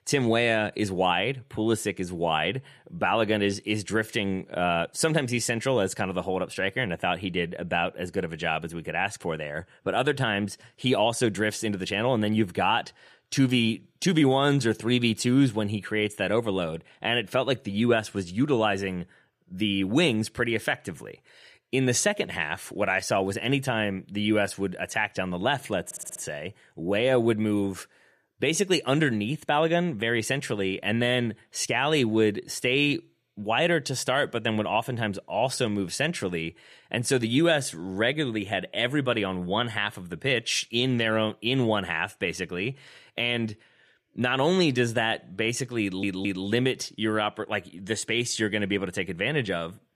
Tim Wea is wide. Pulisic is wide. Balogun is, is drifting. Uh, sometimes he's central as kind of the hold up striker, and I thought he did about as good of a job as we could ask for there. But other times, he also drifts into the channel, and then you've got 2v1s two two or 3v2s when he creates that overload. And it felt like the U.S. was utilizing the wings pretty effectively. In the second half, what I saw was anytime the U.S. would attack down the left, let's say, Wea would move. Basically, underneath Balagun, very centrally, and then Scally would stay wider to start, but then would oftentimes also move centrally. And so the US regularly had everybody on one half of the pitch in their own, in one half, basically. And not only does that basically limit your upper like the space you're going to be able to take advantage of